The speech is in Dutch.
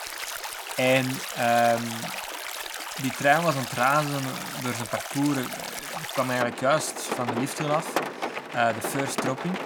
En um, die trein was aan het razen door zijn parcours. Ze kwam eigenlijk juist van de lift af, de uh, first drop in.